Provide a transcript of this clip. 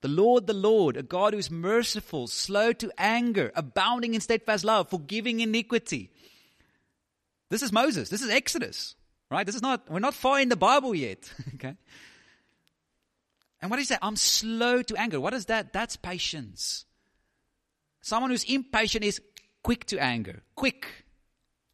The Lord the Lord, a God who is merciful, slow to anger, abounding in steadfast love, forgiving iniquity. This is Moses. This is Exodus. Right? This is not, we're not far in the Bible yet. Okay. And what does he say? I'm slow to anger. What is that? That's patience. Someone who's impatient is quick to anger. Quick.